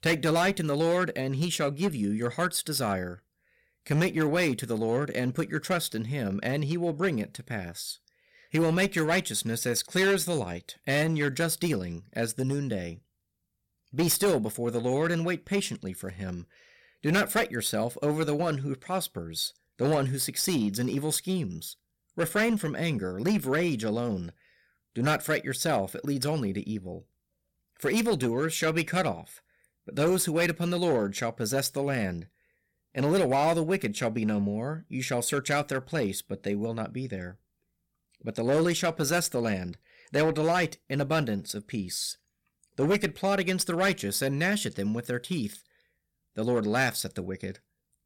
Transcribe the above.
Take delight in the Lord, and he shall give you your heart's desire. Commit your way to the Lord, and put your trust in him, and he will bring it to pass. He will make your righteousness as clear as the light, and your just dealing as the noonday. Be still before the Lord, and wait patiently for him. Do not fret yourself over the one who prospers, the one who succeeds in evil schemes. Refrain from anger, leave rage alone. Do not fret yourself, it leads only to evil. For evildoers shall be cut off. But those who wait upon the Lord shall possess the land. In a little while the wicked shall be no more. You shall search out their place, but they will not be there. But the lowly shall possess the land. They will delight in abundance of peace. The wicked plot against the righteous and gnash at them with their teeth. The Lord laughs at the wicked,